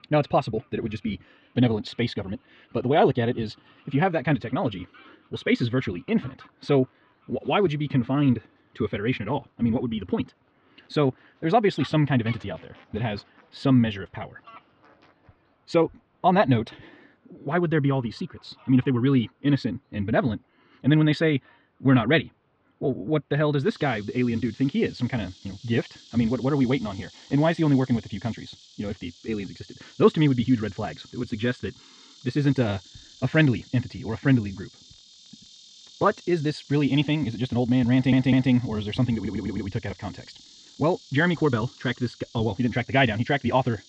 Now, it's possible that it would just be benevolent space government, but the way I look at it is if you have that kind of technology, well, space is virtually infinite. So, wh- why would you be confined to a federation at all? I mean, what would be the point? So, there's obviously some kind of entity out there that has some measure of power. So, on that note, why would there be all these secrets? I mean, if they were really innocent and benevolent, and then when they say, "We're not ready," well, what the hell does this guy, the alien dude, think he is? some kind of you know gift? I mean, what, what are we waiting on here? And why is he only working with a few countries, you know, if the aliens existed? Those, to me would be huge red flags. that would suggest that this isn't a, a friendly entity or a friendly group. But is this really anything? Is it just an old man ranting, or is there something that we took out of context? Well, Jeremy Corbell tracked this guy oh well he didn't track the guy down, he tracked the author